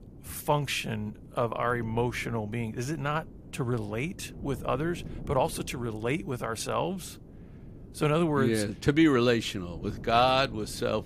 function of our emotional being? Is it not to relate with others but also to relate with ourselves so in other words yeah, to be relational with God with